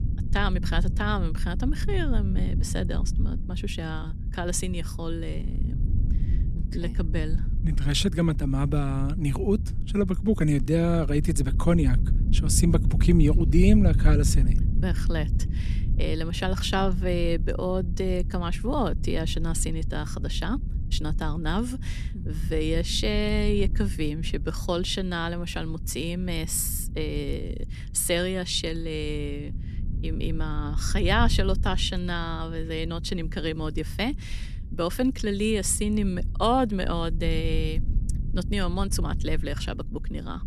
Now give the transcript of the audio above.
הטעם, מבחינת הטעם ומבחינת המחיר הם בסדר. זאת אומרת, משהו שהקהל הסיני יכול... נדרשת גם התאמה בנראות של הבקבוק, אני יודע, ראיתי את זה בקוניאק, שעושים בקבוקים ייעודיים לקהל הסיני. בהחלט. למשל עכשיו, בעוד כמה שבועות תהיה השנה הסינית החדשה, שנת הארנב, ויש יקבים שבכל שנה, למשל, מוצאים סריה עם החיה של אותה שנה, וזה עינות שנמכרים מאוד יפה. באופן כללי, הסינים מאוד מאוד אה, נותנים המון תשומת לב לאיך שהבקבוק נראה.